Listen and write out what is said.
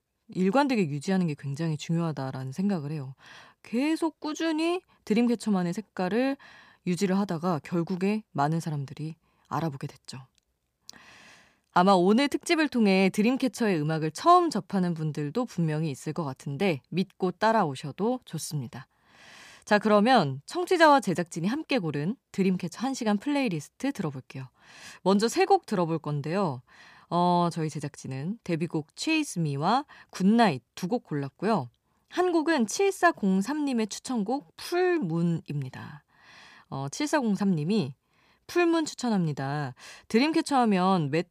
일관되게 유지하는 게 굉장히 중요하다라는 생각을 해요 계속 꾸준히 드림캐처만의 색깔을 유지를 하다가 결국에 많은 사람들이 알아보게 됐죠 아마 오늘 특집을 통해 드림캐처의 음악을 처음 접하는 분들도 분명히 있을 것 같은데 믿고 따라오셔도 좋습니다. 자 그러면 청취자와 제작진이 함께 고른 드림캐쳐 1 시간 플레이리스트 들어볼게요. 먼저 3곡 들어볼 건데요. 어, 저희 제작진은 데뷔곡 체이스미와 굿나잇 두곡 골랐고요. 한 곡은 7403 님의 추천곡 풀문입니다. 어, 7403 님이 풀문 추천합니다. 드림캐쳐 하면